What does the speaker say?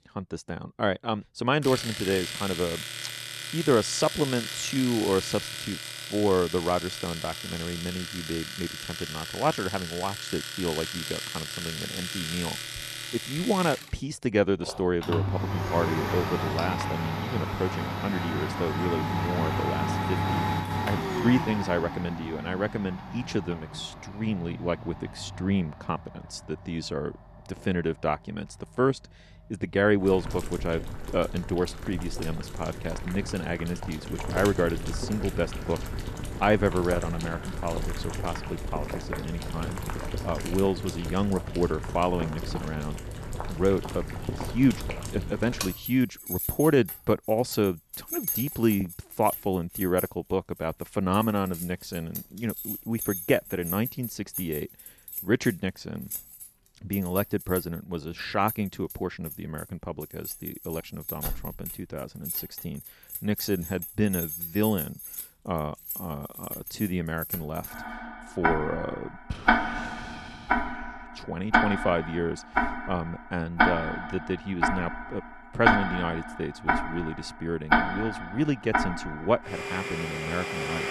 hunt this down all right um so my endorsement today is kind of a Either a supplement to or a substitute for the Roger Stone documentary. Many of you may, may be tempted not to watch it, or having watched it, feel like you got kind of something of an empty meal. If you want to piece together the story of the Republican Party over the last, I mean, even approaching a 100 years, though really more the last 50, I have three things I recommend to you. And I recommend each of them extremely, like with extreme competence, that these are definitive documents. The first is the Gary Wills book, which I've uh, endorsed previously on this podcast, Nixon Agonistes, which I regard as the single best book I've ever read on American politics or possibly politics of any kind. Uh, Wills was a young reporter following Nixon around, wrote a huge, eventually huge reported but also ton of deeply thoughtful and theoretical book about the phenomenon of Nixon. and you know we forget that in 1968 Richard Nixon, being elected president was as shocking to a portion of the American public as the election of Donald Trump in 2016. Nixon had been a villain uh, uh, to the American left for uh, 20, 25 years, um, and uh, that, that he was now a president of the United States was really dispiriting. And Wills really gets into what had happened in American